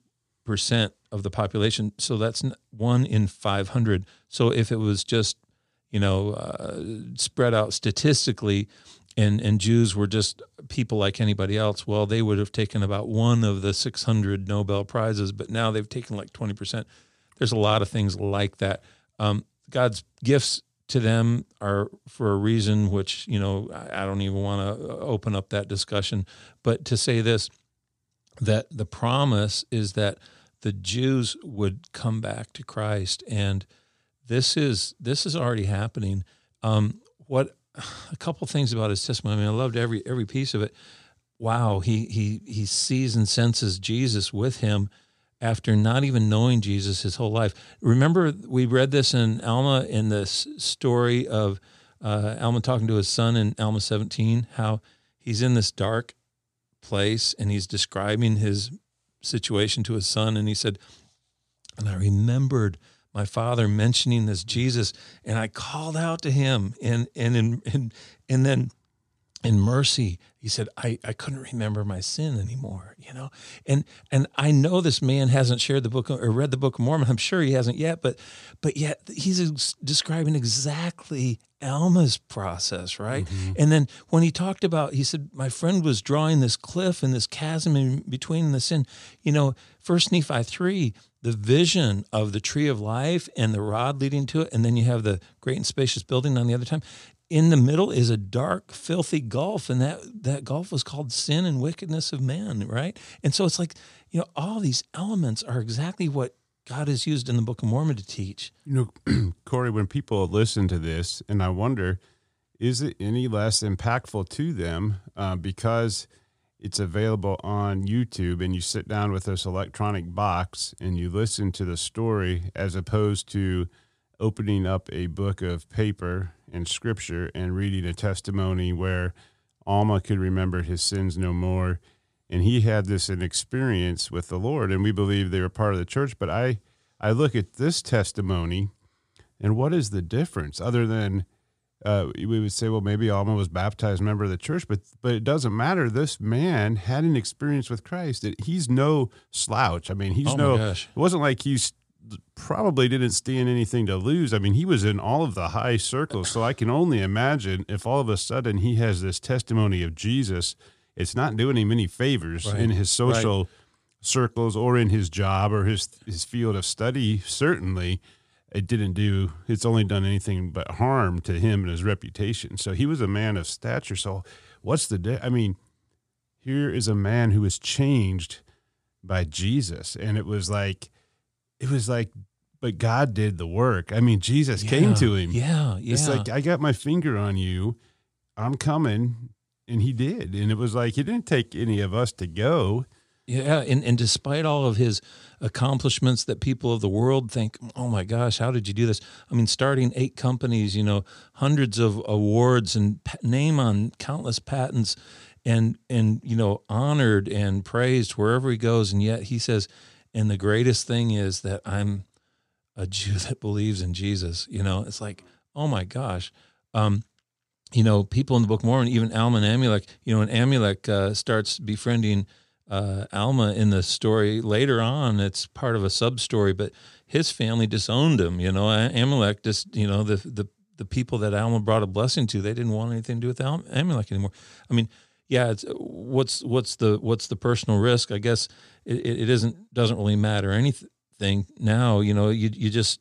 of the population so that's one in 500 so if it was just you know uh, spread out statistically and and jews were just people like anybody else well they would have taken about one of the 600 nobel prizes but now they've taken like 20% there's a lot of things like that um, god's gifts to them are for a reason which you know i don't even want to open up that discussion but to say this that the promise is that the Jews would come back to Christ, and this is this is already happening. Um, what a couple things about his testimony! I mean, I loved every every piece of it. Wow, he he he sees and senses Jesus with him after not even knowing Jesus his whole life. Remember, we read this in Alma in this story of uh, Alma talking to his son in Alma seventeen, how he's in this dark place and he's describing his situation to his son and he said and i remembered my father mentioning this jesus and i called out to him and and and and, and then In mercy, he said, I I couldn't remember my sin anymore, you know? And and I know this man hasn't shared the book or read the book of Mormon. I'm sure he hasn't yet, but but yet he's describing exactly Alma's process, right? Mm -hmm. And then when he talked about, he said, my friend was drawing this cliff and this chasm in between the sin, you know, first Nephi three, the vision of the tree of life and the rod leading to it, and then you have the great and spacious building on the other time. In the middle is a dark, filthy gulf, and that that gulf was called sin and wickedness of man, right? And so it's like, you know, all these elements are exactly what God has used in the Book of Mormon to teach. You know, Corey, when people listen to this, and I wonder, is it any less impactful to them uh, because it's available on YouTube, and you sit down with this electronic box and you listen to the story, as opposed to opening up a book of paper? in scripture and reading a testimony where Alma could remember his sins no more. And he had this an experience with the Lord. And we believe they were part of the church. But I I look at this testimony and what is the difference? Other than uh, we would say, well maybe Alma was baptized a member of the church, but but it doesn't matter. This man had an experience with Christ. he's no slouch. I mean he's oh my no gosh. it wasn't like he's probably didn't stand anything to lose. I mean, he was in all of the high circles. So I can only imagine if all of a sudden he has this testimony of Jesus, it's not doing him any favors right, in his social right. circles or in his job or his, his field of study. Certainly it didn't do, it's only done anything but harm to him and his reputation. So he was a man of stature. So what's the day? I mean, here is a man who was changed by Jesus. And it was like, it was like, but God did the work. I mean, Jesus yeah, came to him. Yeah, yeah. It's like, I got my finger on you. I'm coming. And he did. And it was like, it didn't take any of us to go. Yeah. And, and despite all of his accomplishments, that people of the world think, oh my gosh, how did you do this? I mean, starting eight companies, you know, hundreds of awards and name on countless patents and and, you know, honored and praised wherever he goes. And yet he says, and the greatest thing is that I'm a Jew that believes in Jesus. You know, it's like, oh my gosh, um, you know, people in the Book of Mormon, even Alma and Amulek. You know, when Amulek uh, starts befriending uh, Alma in the story later on, it's part of a sub story. But his family disowned him. You know, a- Amulek just, you know, the, the the people that Alma brought a blessing to, they didn't want anything to do with Am- Amulek anymore. I mean. Yeah, it's, what's what's the what's the personal risk? I guess it, it isn't doesn't really matter anything now. You know, you, you just